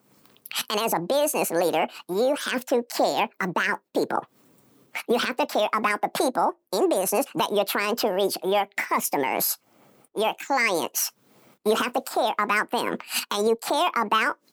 And as a business leader, you have to care about people. You have to care about the people in business that you're trying to reach your customers, your clients. You have to care about them and you care about